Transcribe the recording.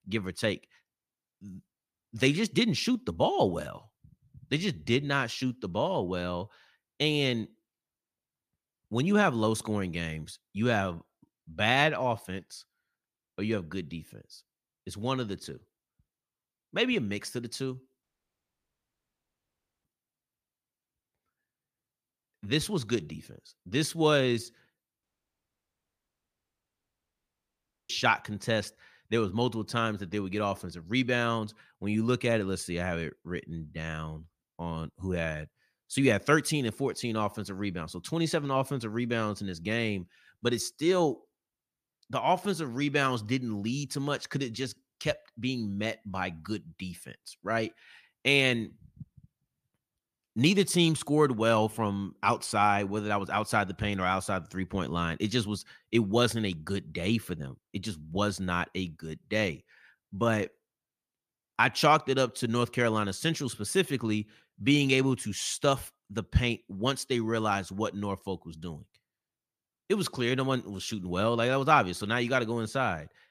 give or take. They just didn't shoot the ball well. They just did not shoot the ball well. And when you have low scoring games, you have bad offense or you have good defense. It's one of the two. Maybe a mix of the two, This was good defense. This was shot contest. There was multiple times that they would get offensive rebounds. When you look at it, let's see, I have it written down on who had. So you had 13 and 14 offensive rebounds. So 27 offensive rebounds in this game, but it's still the offensive rebounds didn't lead to much. Could it just kept being met by good defense, right? And neither team scored well from outside whether that was outside the paint or outside the three-point line. It just was it wasn't a good day for them. It just was not a good day. But I chalked it up to North Carolina Central specifically being able to stuff the paint once they realized what Norfolk was doing. It was clear no one was shooting well, like that was obvious. So now you got to go inside